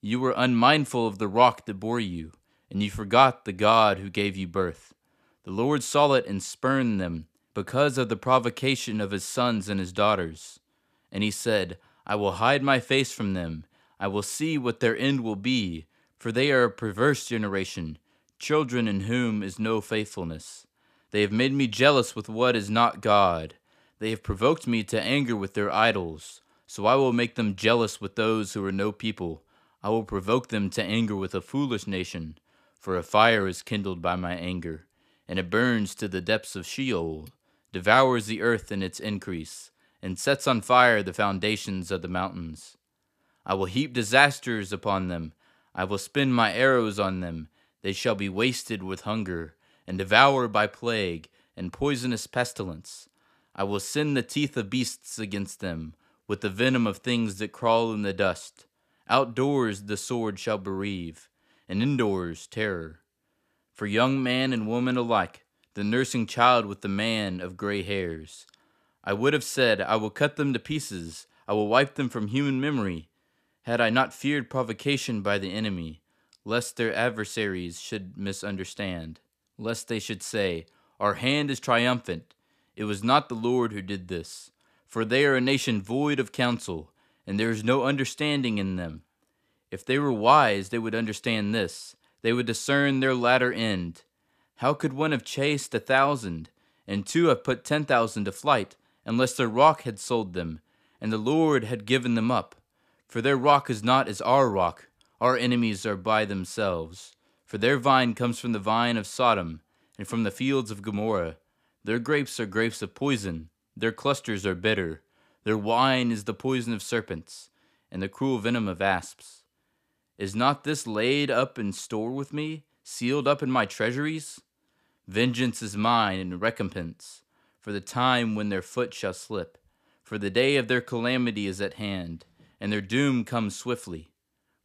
You were unmindful of the rock that bore you, and you forgot the God who gave you birth. The Lord saw it and spurned them, because of the provocation of his sons and his daughters. And he said, I will hide my face from them, I will see what their end will be, for they are a perverse generation children in whom is no faithfulness. They have made me jealous with what is not God. They have provoked me to anger with their idols, so I will make them jealous with those who are no people. I will provoke them to anger with a foolish nation, for a fire is kindled by my anger, and it burns to the depths of Sheol, devours the earth in its increase, and sets on fire the foundations of the mountains. I will heap disasters upon them, I will spin my arrows on them, they shall be wasted with hunger and devoured by plague and poisonous pestilence. I will send the teeth of beasts against them with the venom of things that crawl in the dust. Outdoors the sword shall bereave, and indoors terror. For young man and woman alike, the nursing child with the man of gray hairs. I would have said, I will cut them to pieces, I will wipe them from human memory, had I not feared provocation by the enemy. Lest their adversaries should misunderstand, lest they should say, Our hand is triumphant, it was not the Lord who did this. For they are a nation void of counsel, and there is no understanding in them. If they were wise, they would understand this, they would discern their latter end. How could one have chased a thousand, and two have put ten thousand to flight, unless their rock had sold them, and the Lord had given them up? For their rock is not as our rock. Our enemies are by themselves, for their vine comes from the vine of Sodom and from the fields of Gomorrah. Their grapes are grapes of poison, their clusters are bitter, their wine is the poison of serpents and the cruel venom of asps. Is not this laid up in store with me, sealed up in my treasuries? Vengeance is mine and recompense for the time when their foot shall slip, for the day of their calamity is at hand, and their doom comes swiftly.